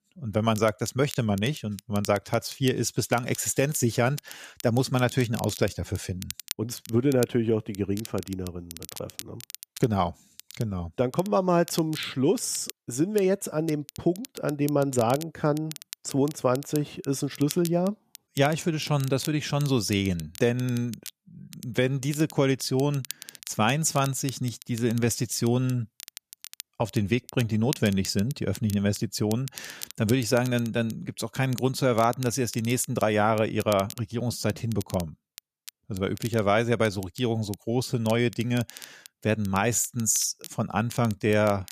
Und wenn man sagt, das möchte man nicht und wenn man sagt, Hartz IV ist bislang existenzsichernd, da muss man natürlich einen Ausgleich dafür finden. Und es würde natürlich auch die Geringverdienerinnen betreffen. Ne? Genau, genau. Dann kommen wir mal zum Schluss. Sind wir jetzt an dem Punkt, an dem man sagen kann, 22 ist ein Schlüsseljahr? Ja, ich würde schon, das würde ich schon so sehen. Denn wenn diese Koalition 22 nicht diese Investitionen auf den Weg bringt, die notwendig sind, die öffentlichen Investitionen, dann würde ich sagen, dann, dann gibt es auch keinen Grund zu erwarten, dass sie erst die nächsten drei Jahre ihrer Regierungszeit hinbekommen. Also weil üblicherweise ja bei so Regierungen so große neue Dinge werden meistens von Anfang der,